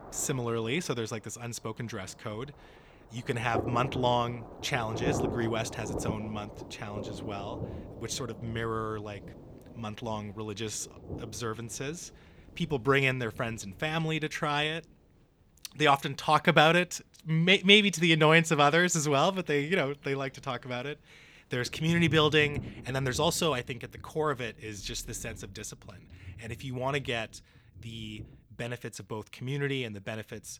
similarly so there's like this unspoken dress code you can have month long challenges Legree West has its own month challenge as well which sort of mirror like month long religious observances people bring in their friends and family to try it they often talk about it may- maybe to the annoyance of others as well but they you know they like to talk about it there's community building, and then there's also, I think, at the core of it, is just the sense of discipline. And if you want to get the benefits of both community and the benefits